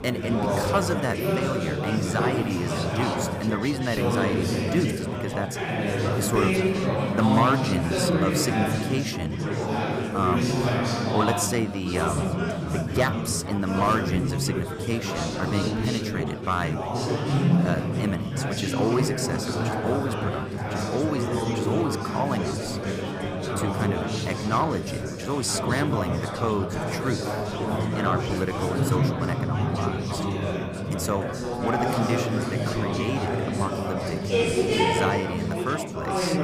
and, and because of that failure, anxiety is induced and the reason that anxiety is induced is because that's the sort of the margins of signification um, or let's say the um, the gaps in the margins of signification are being penetrated by uh, imminence, which is always excessive, which is always productive, which is always there, which is always calling us to kind of acknowledge it, which is always scrambling the codes of truth, in our political and social and economic lives. And so, what are the conditions that created apocalyptic anxiety in the first place